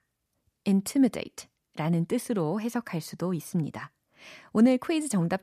intimidate라는 뜻으로 해석할 수도 있습니다. 오늘 퀴즈